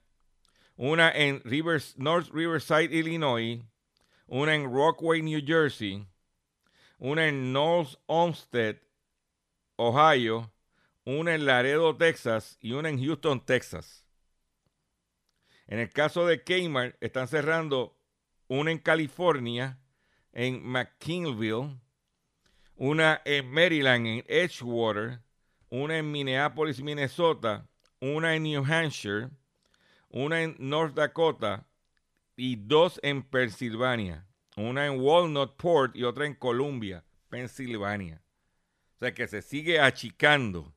una en Rivers, North Riverside, Illinois, una en Rockway, New Jersey, una en North Olmsted, Ohio, una en Laredo, Texas y una en Houston, Texas. En el caso de Kmart, están cerrando una en California, en McKinville, una en Maryland, en Edgewater. Una en Minneapolis, Minnesota, una en New Hampshire, una en North Dakota y dos en Pennsylvania. Una en Walnut Port y otra en Columbia, Pennsylvania. O sea que se sigue achicando.